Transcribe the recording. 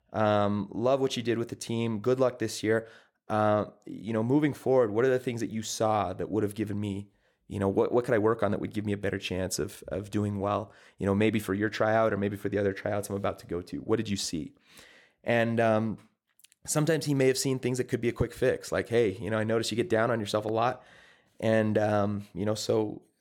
Um, love what you did with the team. Good luck this year. Uh, you know, moving forward, what are the things that you saw that would have given me? You know, what, what could I work on that would give me a better chance of, of doing well? You know, maybe for your tryout or maybe for the other tryouts I'm about to go to. What did you see? And um, sometimes he may have seen things that could be a quick fix, like, hey, you know, I notice you get down on yourself a lot. And, um, you know, so,